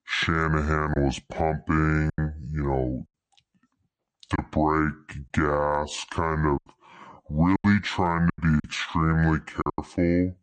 shanahan was pumping you know the brake gas kind of really trying to be extremely careful